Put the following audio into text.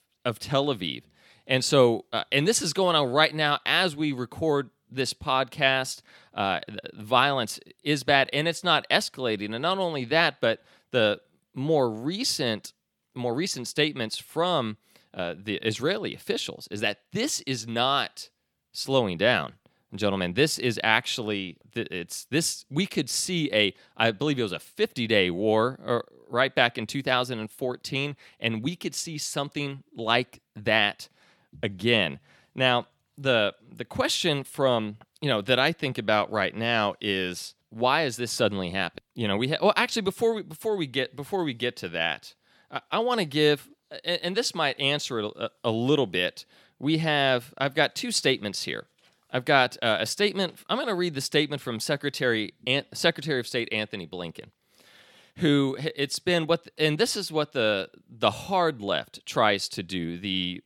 of tel aviv and so uh, and this is going on right now as we record this podcast uh, the violence is bad and it's not escalating and not only that but the more recent more recent statements from uh, the israeli officials is that this is not slowing down Gentlemen, this is actually it's this we could see a I believe it was a 50-day war or, right back in 2014, and we could see something like that again. Now, the the question from you know that I think about right now is why is this suddenly happening? You know, we have well actually before we before we get before we get to that, I, I want to give and, and this might answer it a, a little bit. We have I've got two statements here. I've got uh, a statement. I'm going to read the statement from Secretary, Ant- Secretary of State Anthony Blinken, who it's been what, the, and this is what the the hard left tries to do. The